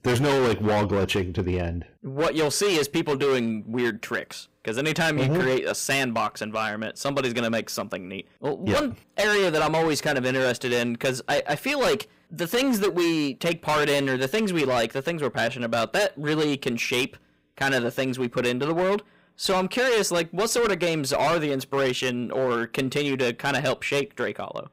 there's no like wall glitching to the end. What you'll see is people doing weird tricks because anytime you create a sandbox environment, somebody's gonna make something neat. Well, yeah. One area that I'm always kind of interested in because I I feel like the things that we take part in or the things we like, the things we're passionate about, that really can shape kind of the things we put into the world. So I'm curious, like what sort of games are the inspiration or continue to kind of help shape Drake Hollow?